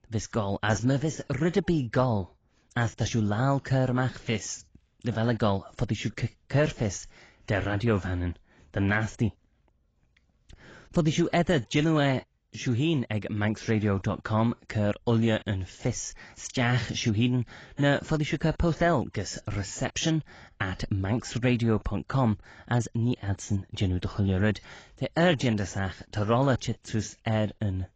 Visgal, As Mavis Riddeby, Gal, As Dasjulal, Kermach, Vis, de Welle, voor For the Jukurfis, De Radio vanen, De Nasty, For the Jou Edda, Shuheen egg manxradio.com ker ulje en fis stjach Shuheen, na vadi shukker postel gis reception at manxradio.com as ni adsen jenu de hulje De chitsus er en